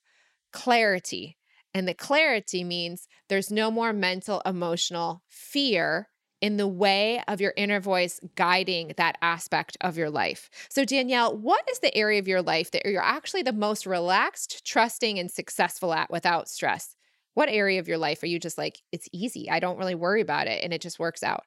clarity. And the clarity means there's no more mental, emotional fear in the way of your inner voice guiding that aspect of your life. So, Danielle, what is the area of your life that you're actually the most relaxed, trusting, and successful at without stress? What area of your life are you just like, it's easy? I don't really worry about it. And it just works